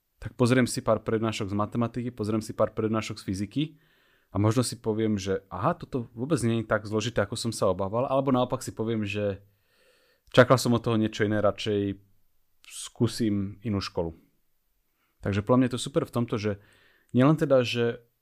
Tak pozriem si pár prednášok z matematiky, pozriem si pár prednášok z fyziky a možno si poviem, že aha, toto vôbec nie je tak zložité, ako som sa obával, alebo naopak si poviem, že čakal som od toho niečo iné, radšej skúsim inú školu. Takže podľa mňa je to super v tomto, že nielen teda, že